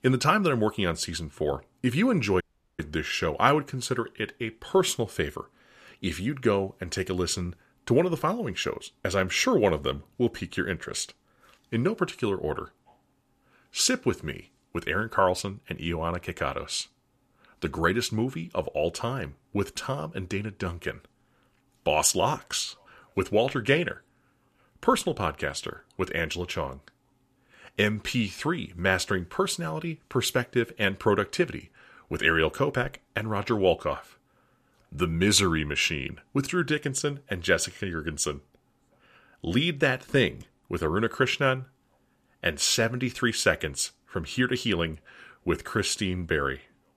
In the time that I'm working on season four, if you enjoyed this show, I would consider it a personal favor if you'd go and take a listen. To one of the following shows, as I'm sure one of them will pique your interest. In no particular order. Sip with me with Aaron Carlson and Ioana Cacados, The Greatest Movie of All Time with Tom and Dana Duncan. Boss Locks with Walter Gaynor. Personal Podcaster with Angela Chong. MP3 Mastering Personality, Perspective, and Productivity with Ariel Kopak and Roger Walkoff. The Misery Machine, with Drew Dickinson and Jessica Jurgensen. Lead That Thing, with Aruna Krishnan. And 73 Seconds, from Here to Healing, with Christine Barry.